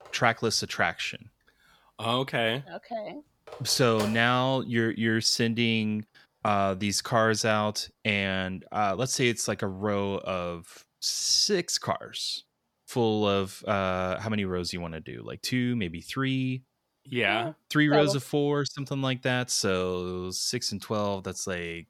trackless attraction okay okay so now you're you're sending uh, these cars out, and uh, let's say it's like a row of six cars full of uh, how many rows you want to do? Like two, maybe three. Yeah. yeah three rows works- of four, something like that. So six and 12, that's